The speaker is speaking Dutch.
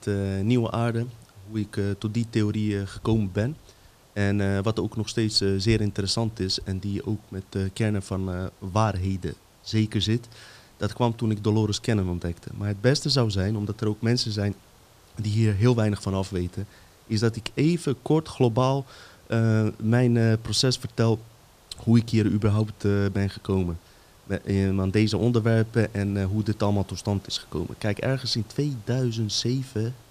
de nieuwe aarde. Hoe ik tot die theorie gekomen ben. En wat ook nog steeds zeer interessant is en die ook met kernen van waarheden zeker zit, dat kwam toen ik Dolores Cannon ontdekte. Maar het beste zou zijn, omdat er ook mensen zijn die hier heel weinig van afweten, is dat ik even kort globaal. Uh, mijn uh, proces vertel hoe ik hier überhaupt uh, ben gekomen. Met, in, aan deze onderwerpen en uh, hoe dit allemaal tot stand is gekomen. Kijk, ergens in 2007...